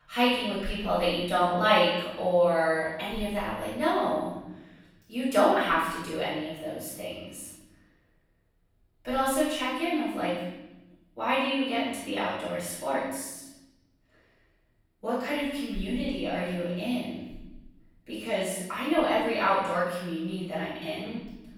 hiking with people that you don't like or any of that. Like, no. You don't have to do any of those things. But also check in of like, why do you get into the outdoor sports? What kind of community are you in? Because I know every outdoor community that I'm in